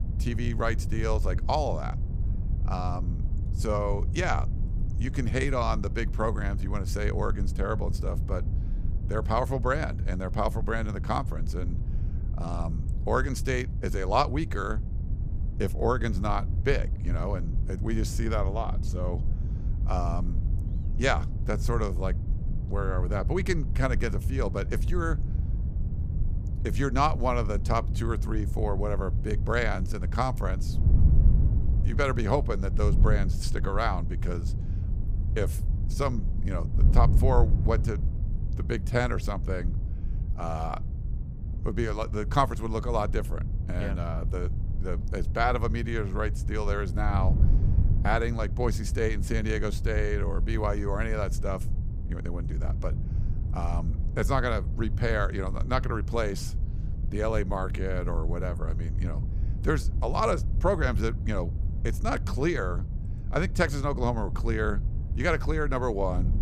tv rights deals like all of that um so yeah you can hate on the big programs you want to say oregon's terrible and stuff but they're a powerful brand and they're a powerful brand in the conference and um oregon state is a lot weaker if oregon's not big you know and it, we just see that a lot so um yeah that's sort of like where we are we that but we can kind of get the feel but if you're if you're not one of the top two or three, four, whatever, big brands in the conference, you better be hoping that those brands stick around because if some, you know, the top four went to the big 10 or something, uh, would be a, the conference would look a lot different. And, yeah. uh, the, the, as bad of a media rights deal there is now adding like Boise state and San Diego state or BYU or any of that stuff, you know, they wouldn't do that, but, um, it's not going to repair, you know, not going to replace the la market or whatever. i mean, you know, there's a lot of programs that, you know, it's not clear. i think texas and oklahoma were clear. you got to clear number one.